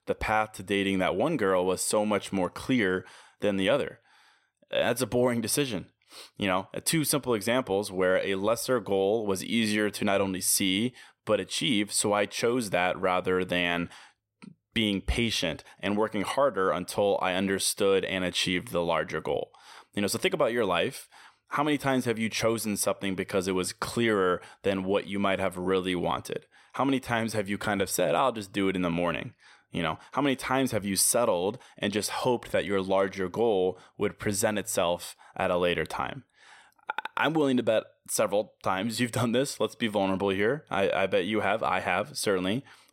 The path to dating that one girl was so much more clear than the other. That's a boring decision. You know, two simple examples where a lesser goal was easier to not only see, but achieve. So I chose that rather than. Being patient and working harder until I understood and achieved the larger goal. You know, so think about your life. How many times have you chosen something because it was clearer than what you might have really wanted? How many times have you kind of said, oh, I'll just do it in the morning? You know, how many times have you settled and just hoped that your larger goal would present itself at a later time? I'm willing to bet. Several times you've done this. Let's be vulnerable here. I, I bet you have. I have, certainly.